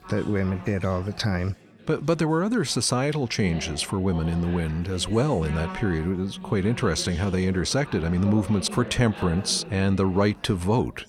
that women did all the time but, but there were other societal changes for women in the wind as well in that period. It was quite interesting how they intersected. I mean, the movements for temperance and the right to vote.